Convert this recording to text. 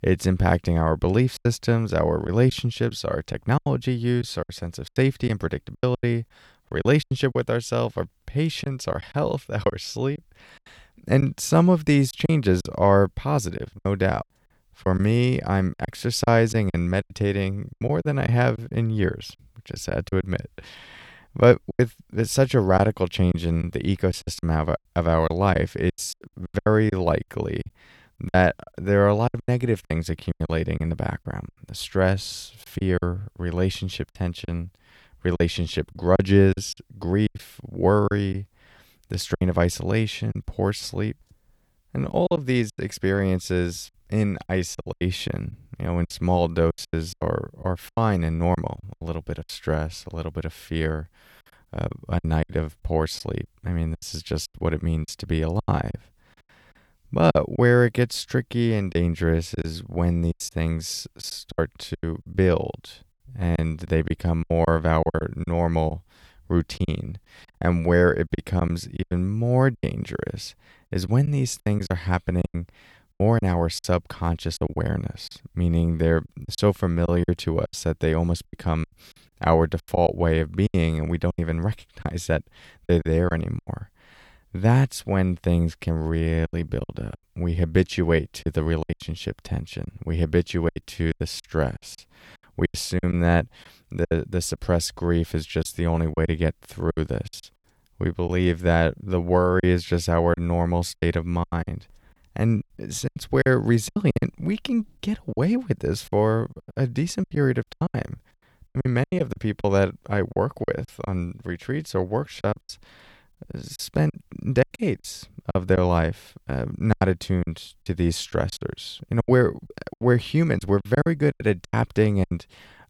It's impacting our belief systems, our relationships, our technology use, our sense of safety and predictability, our relationship with ourselves, our patience, our health, our sleep and some of these changes are positive no doubt for me i'm exercising and meditating more than i have in years which is sad to admit but with such a radical change in the ecosystem of our life it's very likely that there are a lot of negative things accumulating in the background the stress fear relationship tension relationship grudges grief worry the strain of isolation, poor sleep, and all of these experiences in isolation—you know—in small doses are are fine and normal. A little bit of stress, a little bit of fear, uh, a night of poor sleep. I mean, this is just what it means to be alive. But where it gets tricky and dangerous is when these things start to build and they become more of our normal routine. And where it becomes even more dangerous is when these things are happening more in our subconscious awareness, meaning they're so familiar to us that they almost become our default way of being and we don't even recognize that they're there anymore. That's when things can really build up. We habituate to the relationship tension, we habituate to the stress, we assume that. The, the suppressed grief is just the only way to get through this. We believe that the worry is just our normal state of mind, and since we're resilient, we can get away with this for a decent period of time. I mean, many of the people that I work with on retreats or workshops spent decades of their life uh, not attuned to these stressors you know we're we're humans, we're very good at adapting and